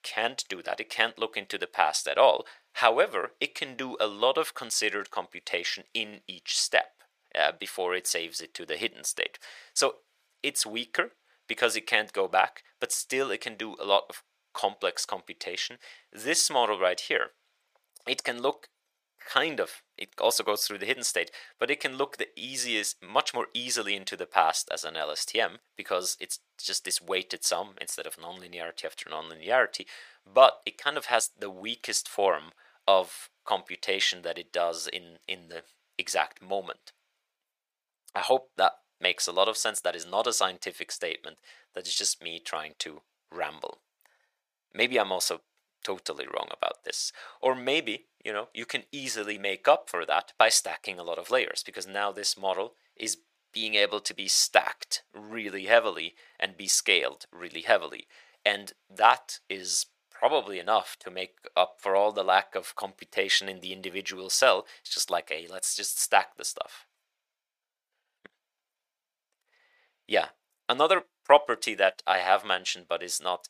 can't do that it can't look into the past at all however it can do a lot of considered computation in each step uh, before it saves it to the hidden state so it's weaker because it can't go back but still it can do a lot of complex computation this model right here it can look kind of it also goes through the hidden state, but it can look the easiest much more easily into the past as an LSTM because it's just this weighted sum instead of nonlinearity after nonlinearity, but it kind of has the weakest form of computation that it does in, in the exact moment. I hope that makes a lot of sense. That is not a scientific statement. That is just me trying to ramble. Maybe I'm also. Totally wrong about this. Or maybe, you know, you can easily make up for that by stacking a lot of layers because now this model is being able to be stacked really heavily and be scaled really heavily. And that is probably enough to make up for all the lack of computation in the individual cell. It's just like, hey, let's just stack the stuff. Yeah. Another property that I have mentioned, but is not